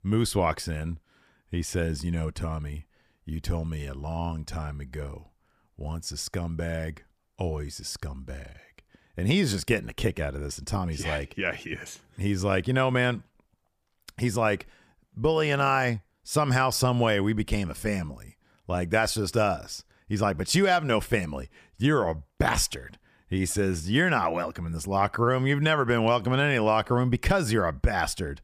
Moose walks in. He says, you know, Tommy, you told me a long time ago, once a scumbag, always a scumbag. And he's just getting a kick out of this. And Tommy's yeah, like, yeah, he is. He's like, you know, man. He's like, bully and I. Somehow some way we became a family. Like that's just us. He's like, "But you have no family, you're a bastard." He says, "You're not welcome in this locker room. You've never been welcome in any locker room because you're a bastard."